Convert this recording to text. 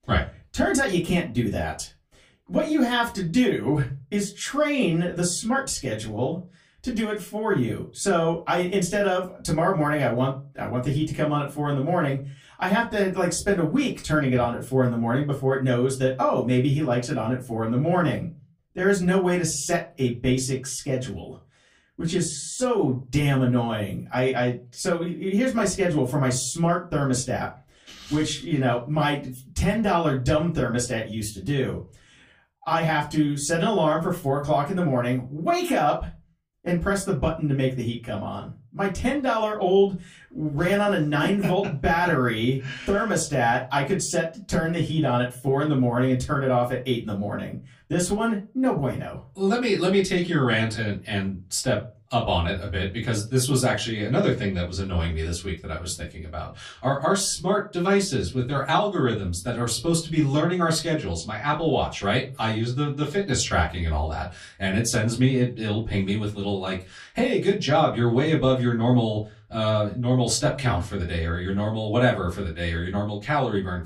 Right. Turns out you can't do that. What you have to do is train the smart schedule to do it for you. So I, instead of tomorrow morning, I want, I want the heat to come on at four in the morning, I have to like spend a week turning it on at four in the morning before it knows that, oh, maybe he likes it on at four in the morning. There is no way to set a basic schedule, which is so damn annoying. I, I so here's my schedule for my smart thermostat, which you know my ten dollar dumb thermostat used to do. I have to set an alarm for four o'clock in the morning, wake up, and press the button to make the heat come on my $10 old ran on a 9 volt battery thermostat i could set to turn the heat on at 4 in the morning and turn it off at 8 in the morning this one no bueno well, let me let me take your rant and and step up on it a bit because this was actually another thing that was annoying me this week that I was thinking about. Are our, our smart devices with their algorithms that are supposed to be learning our schedules? My Apple Watch, right? I use the the fitness tracking and all that, and it sends me it, it'll ping me with little like, "Hey, good job! You're way above your normal uh, normal step count for the day, or your normal whatever for the day, or your normal calorie burn